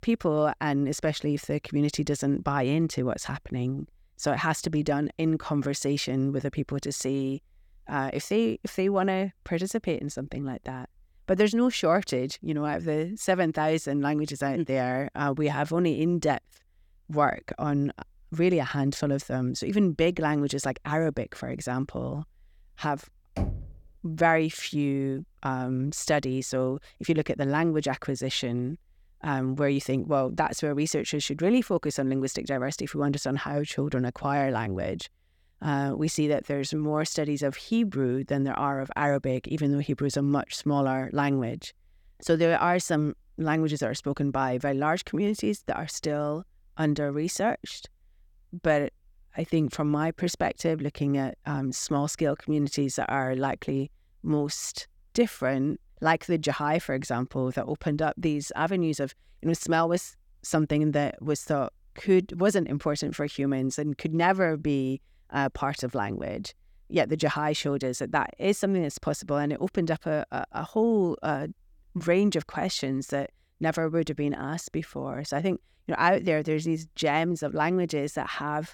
people and especially if the community doesn't buy into what's happening. So it has to be done in conversation with the people to see uh, if they if they want to participate in something like that, but there's no shortage. You know, out of the 7,000 languages out there, uh, we have only in depth work on really a handful of them. So even big languages like Arabic, for example, have very few um, studies. So if you look at the language acquisition, um, where you think, well, that's where researchers should really focus on linguistic diversity if we want to understand how children acquire language. Uh, we see that there's more studies of Hebrew than there are of Arabic, even though Hebrew is a much smaller language. So there are some languages that are spoken by very large communities that are still under researched. But I think, from my perspective, looking at um, small scale communities that are likely most different, like the Jahai, for example, that opened up these avenues of you know smell was something that was thought could wasn't important for humans and could never be. Uh, part of language, yet the Jahai showed us that that is something that's possible, and it opened up a a, a whole uh, range of questions that never would have been asked before. So I think you know out there, there's these gems of languages that have